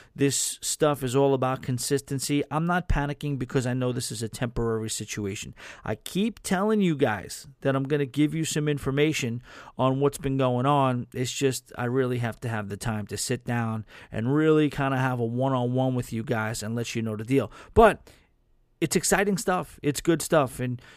This stuff is all about consistency. I'm not panicking because I know this is a temporary situation. I keep telling you guys that I'm going to give you some information on what's been going on. It's just I really have to have the time to sit down and really kind of have a one on one with you guys and let you know the deal. But. It's exciting stuff. It's good stuff. And,